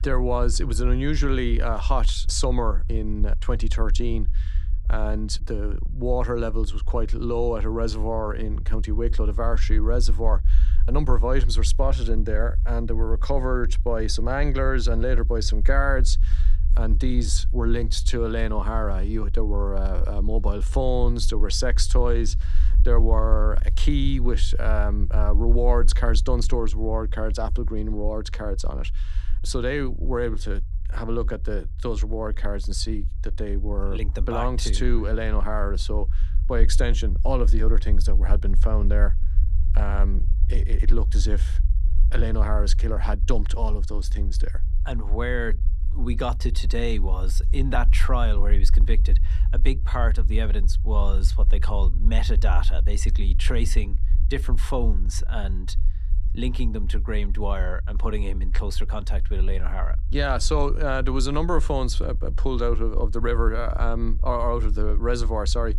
There was it was an unusually uh, hot summer in 2013, and the water levels was quite low at a reservoir in County Wicklow, the Artery Reservoir. A number of items were spotted in there, and they were recovered by some anglers and later by some guards. And these were linked to Elaine O'Hara. You, there were uh, uh, mobile phones, there were sex toys, there were a key with um, uh, rewards cards, Dun Stores reward cards, Apple Green rewards cards on it. So they were able to have a look at the those reward cards and see that they were belonged to. to Elaine O'Hara. So by extension, all of the other things that were, had been found there, um, it, it looked as if Elaine O'Hara's killer had dumped all of those things there. And where? We got to today was in that trial where he was convicted. A big part of the evidence was what they call metadata basically tracing different phones and. Linking them to Graham Dwyer and putting him in closer contact with Elaine O'Hara. Yeah, so uh, there was a number of phones uh, pulled out of of the river uh, um, or out of the reservoir. Sorry,